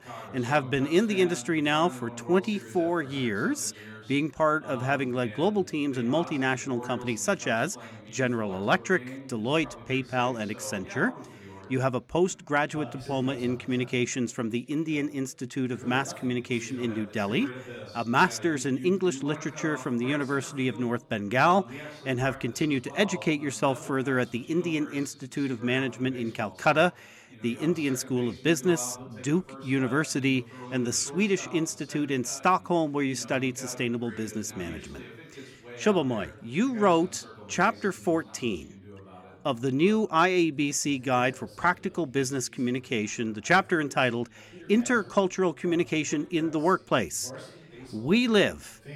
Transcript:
and have been in the industry now for 24 years, being part of having led global teams and multinational companies such as General Electric, Deloitte, PayPal, and Accenture you have a postgraduate diploma in communications from the indian institute of mass communication in new delhi a master's in english literature from the university of north bengal and have continued to educate yourself further at the indian institute of management in calcutta the indian school of business duke university and the swedish institute in stockholm where you studied sustainable business management shobamoy you wrote chapter 14 of the new iabc guide for practical business communication the chapter entitled intercultural communication in the workplace we live